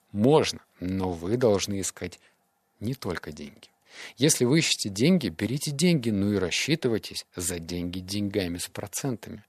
Можно, но вы должны искать не только деньги. Если вы ищете деньги, берите деньги, ну и рассчитывайтесь за деньги деньгами с процентами.